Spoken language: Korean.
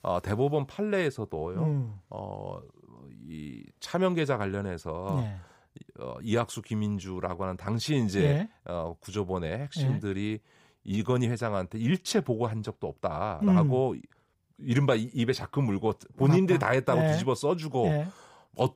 대법원 판례에서도 음. 어, 이 차명계좌 관련해서 네. 이학수 김인주라고 하는 당시 이제 네. 구조본의 핵심들이 네. 이건희 회장한테 일체 보고 한 적도 없다라고 음. 이른바 입에 자꾸 물고 본인들이 맞다. 다 했다고 예. 뒤집어 써주고 예.